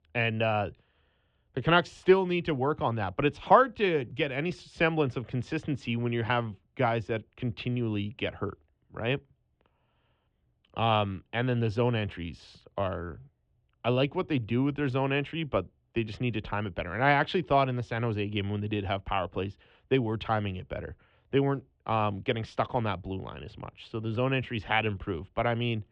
And uh, the Canucks still need to work on that. But it's hard to get any semblance of consistency when you have guys that continually get hurt, right? Um, and then the zone entries are I like what they do with their zone entry, but they just need to time it better and i actually thought in the san jose game when they did have power plays they were timing it better they weren't um, getting stuck on that blue line as much so the zone entries had improved but i mean